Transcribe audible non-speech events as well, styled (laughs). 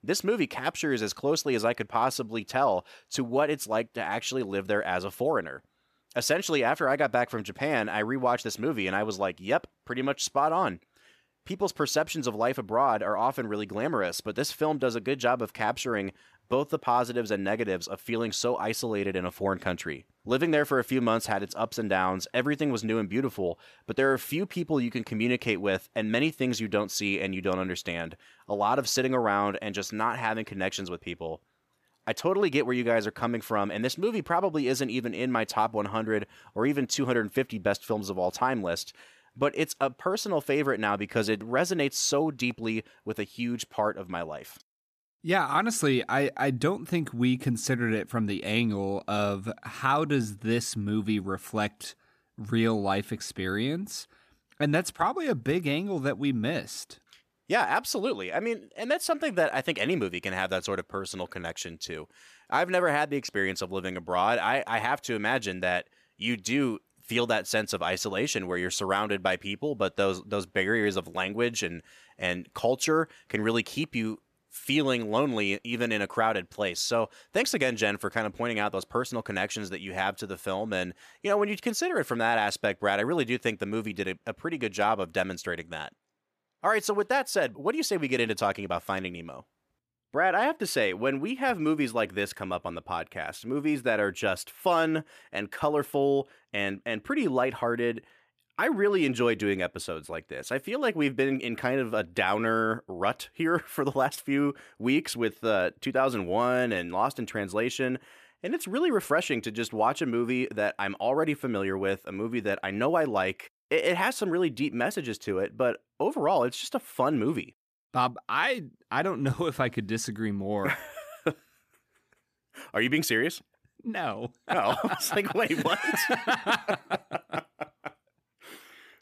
This movie captures as closely as I could possibly tell to what it's like to actually live there as a foreigner. Essentially, after I got back from Japan, I rewatched this movie and I was like, yep, pretty much spot on. People's perceptions of life abroad are often really glamorous, but this film does a good job of capturing. Both the positives and negatives of feeling so isolated in a foreign country. Living there for a few months had its ups and downs, everything was new and beautiful, but there are few people you can communicate with and many things you don't see and you don't understand. A lot of sitting around and just not having connections with people. I totally get where you guys are coming from, and this movie probably isn't even in my top 100 or even 250 best films of all time list, but it's a personal favorite now because it resonates so deeply with a huge part of my life. Yeah, honestly, I, I don't think we considered it from the angle of how does this movie reflect real life experience? And that's probably a big angle that we missed. Yeah, absolutely. I mean, and that's something that I think any movie can have that sort of personal connection to. I've never had the experience of living abroad. I, I have to imagine that you do feel that sense of isolation where you're surrounded by people, but those those barriers of language and and culture can really keep you feeling lonely even in a crowded place so thanks again jen for kind of pointing out those personal connections that you have to the film and you know when you consider it from that aspect brad i really do think the movie did a pretty good job of demonstrating that all right so with that said what do you say we get into talking about finding nemo brad i have to say when we have movies like this come up on the podcast movies that are just fun and colorful and and pretty light-hearted i really enjoy doing episodes like this i feel like we've been in kind of a downer rut here for the last few weeks with uh, 2001 and lost in translation and it's really refreshing to just watch a movie that i'm already familiar with a movie that i know i like it, it has some really deep messages to it but overall it's just a fun movie bob i I don't know if i could disagree more (laughs) are you being serious no oh i was (laughs) like wait what (laughs)